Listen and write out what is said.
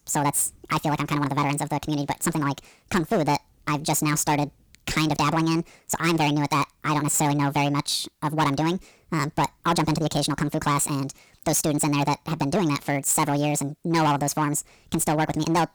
So that's, I feel like I'm kind of one of the veterans of the community, but something like, Kung Fu, that I've just now started kind of dabbling in. So I'm very new at that. I don't necessarily know very much of what I'm doing, um, but I'll jump into the occasional Kung Fu class. And those students in there that have been doing that for several years and know all of those forms can still work with me and they'll